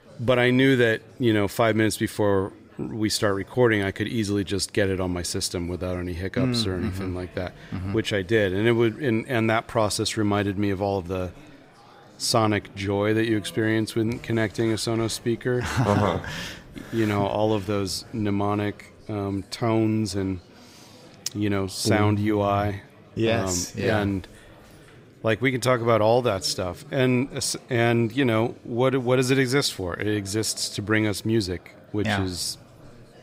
but i knew that you know five minutes before we start recording i could easily just get it on my system without any hiccups mm, or mm-hmm. anything like that mm-hmm. which i did and it would and, and that process reminded me of all of the sonic joy that you experience when connecting a Sonos speaker uh-huh. you know all of those mnemonic um tones and you know sound ui yes um, yeah. and like we can talk about all that stuff and and you know what what does it exist for it exists to bring us music which yeah. is